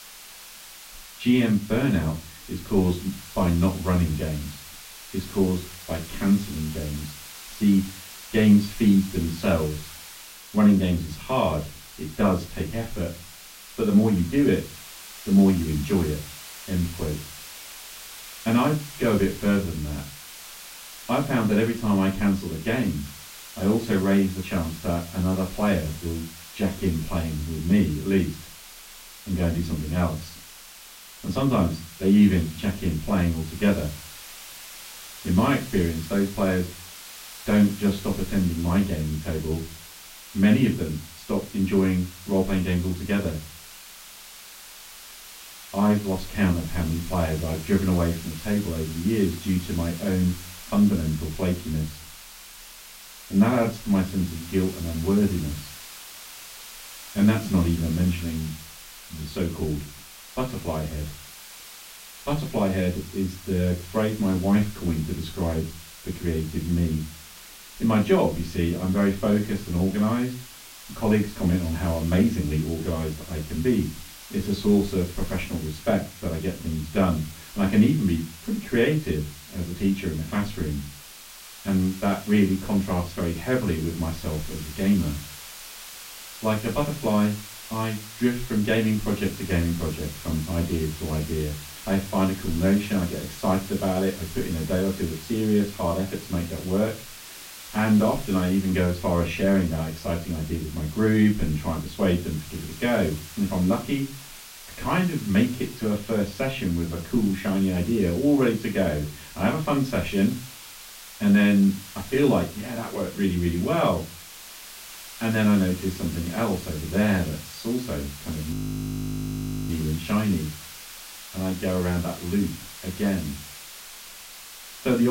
GM burnout is caused by not running games. It's caused by cancelling games. See, games feed themselves. Running games is hard. It does take effort, but the more you do it, the more you enjoy it. End quote. And I'd go a bit further than that. I found that every time I cancel a game, I also raise the chance that another player will. Jack in playing with me, at least, and go and do something else. And sometimes they even jack in playing altogether. In my experience, those players don't just stop attending my gaming table, many of them stop enjoying role playing games altogether. I've lost count of how many players I've driven away from the table over the years due to my own fundamental flakiness. And that adds to my sense of guilt and unworthiness. And that's not even mentioning the so called butterfly head. Butterfly head is the phrase my wife coined to describe the creative me. In my job, you see, I'm very focused and organized. Colleagues comment on how amazingly organized I can be. It's a source of professional respect that I get things done. And I can even be pretty creative as a teacher in the classroom. And that really contrasts very heavily with myself as a gamer. Like a butterfly, I drift from gaming project to gaming project, from idea to idea. I find a cool notion, I get excited about it, I put in a day or two of serious hard effort to make that work. And often I even go as far as sharing that exciting idea with my group and try and persuade them to give it a go. And if I'm lucky, I kind of make it to a first session with a cool, shiny idea all ready to go. And I have a fun session, and then I feel like, yeah, that worked really, really well. And then I notice something else over there that's also kind of new and shiny. And I go around that loop again. So, the